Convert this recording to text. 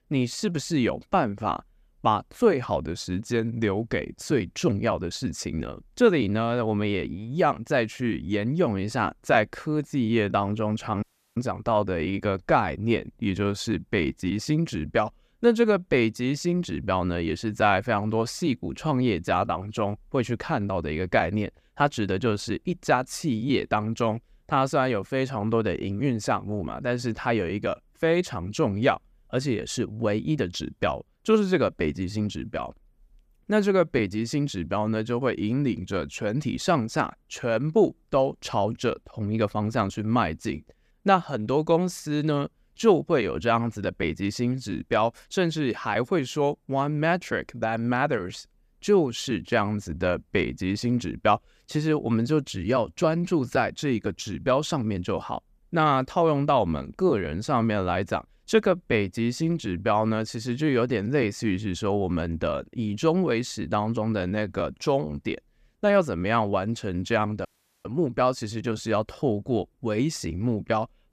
你是不是有办法？把最好的时间留给最重要的事情呢？这里呢，我们也一样再去沿用一下在科技业当中常讲到的一个概念，也就是北极星指标。那这个北极星指标呢，也是在非常多戏骨创业家当中会去看到的一个概念。它指的就是一家企业当中，它虽然有非常多的营运项目嘛，但是它有一个非常重要而且也是唯一的指标。就是这个北极星指标，那这个北极星指标呢，就会引领着全体上下全部都朝着同一个方向去迈进。那很多公司呢，就会有这样子的北极星指标，甚至还会说 one metric that matters 就是这样子的北极星指标。其实我们就只要专注在这个指标上面就好。那套用到我们个人上面来讲。这个北极星指标呢，其实就有点类似于是说我们的以终为始当中的那个终点。那要怎么样完成这样的目标，其实就是要透过微小目标